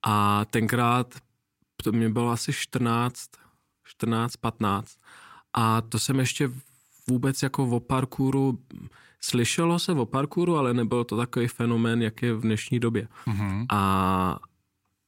A tenkrát to mě bylo asi 14, 14, 15 a to jsem ještě vůbec jako o parkouru, slyšelo se o parkouru, ale nebyl to takový fenomén, jak je v dnešní době. Mm-hmm. A